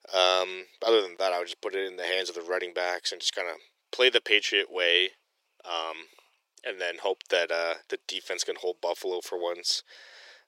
Um, other than that, I would just put it in the hands of the running backs and just kind of play the Patriot way. Um, and then hope that uh, the defense can hold Buffalo for once.